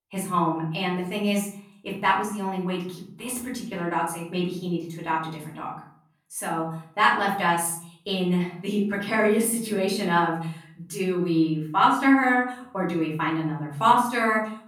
his home and the thing is if that was the only way to keep this particular dog safe maybe he needed to adopt a different dog so that left us in the precarious situation of do we foster her or do we find another foster